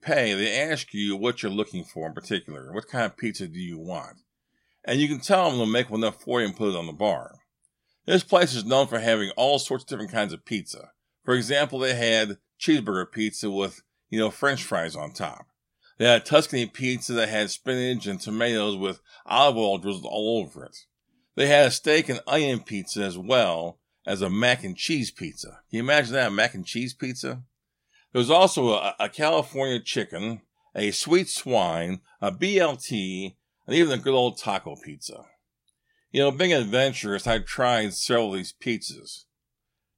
pay, they ask you what you're looking for in particular. What kind of pizza do you want? And you can tell them they'll make one up for you and put it on the bar. This place is known for having all sorts of different kinds of pizza. For example, they had cheeseburger pizza with, you know, French fries on top. They had Tuscany pizza that had spinach and tomatoes with olive oil drizzled all over it. They had a steak and onion pizza as well as a mac and cheese pizza. Can you imagine that? A mac and cheese pizza? There was also a, a California chicken, a sweet swine, a BLT, and even a good old taco pizza. You know, being adventurous, I tried several of these pizzas,